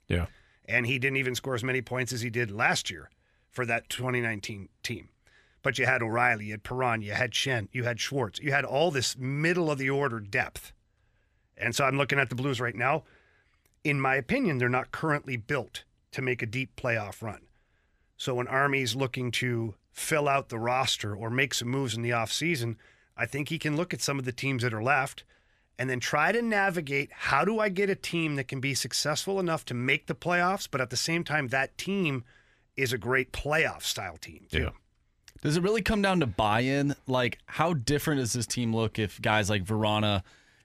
Yeah. And he didn't even score as many points as he did last year for that 2019 team. But you had O'Reilly, you had Perron, you had Shen, you had Schwartz. You had all this middle of the order depth. And so I'm looking at the Blues right now, in my opinion, they're not currently built to make a deep playoff run. So when Army's looking to fill out the roster or make some moves in the offseason, I think he can look at some of the teams that are left and then try to navigate how do I get a team that can be successful enough to make the playoffs, but at the same time that team is a great playoff style team too. Yeah. Does it really come down to buy-in? Like how different does this team look if guys like Verana uh,